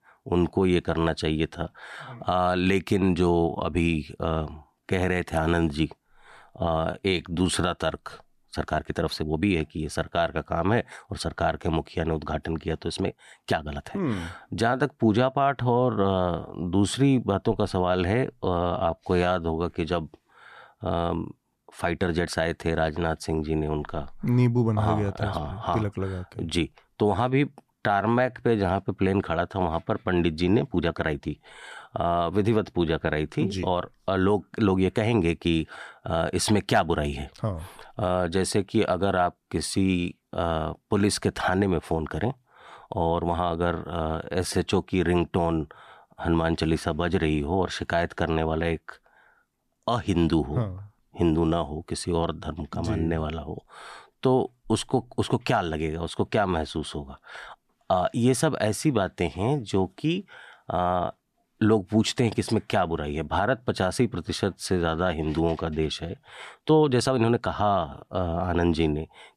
उनको ये करना चाहिए था आ, लेकिन जो अभी आ, कह रहे थे आनंद जी आ, एक दूसरा तर्क सरकार की तरफ से वो भी है कि ये सरकार का काम है और सरकार के मुखिया ने उद्घाटन किया तो इसमें क्या गलत है जहाँ तक पूजा पाठ और दूसरी बातों का सवाल है आपको याद होगा कि जब फाइटर जेट्स आए थे राजनाथ सिंह जी ने उनका नींबू बनाया हाँ, गया था, था हाँ, हाँ तिलक लगा के। जी तो वहाँ भी टारमैक पे जहाँ पे प्लेन खड़ा था वहाँ पर पंडित जी ने पूजा कराई थी विधिवत पूजा कराई थी और लोग ये कहेंगे कि इसमें क्या बुराई है हाँ। जैसे कि अगर आप किसी पुलिस के थाने में फ़ोन करें और वहाँ अगर एस एच ओ की रिंग टोन हनुमान चालीसा बज रही हो और शिकायत करने वाला एक अहिंदू हो हाँ। हिंदू ना हो किसी और धर्म का मानने वाला हो तो उसको उसको क्या लगेगा उसको क्या महसूस होगा ये सब ऐसी बातें हैं जो कि आ, लोग पूछते हैं कि इसमें क्या बुराई है भारत पचासी प्रतिशत से ज़्यादा हिंदुओं का देश है तो जैसा इन्होंने कहा आनंद जी ने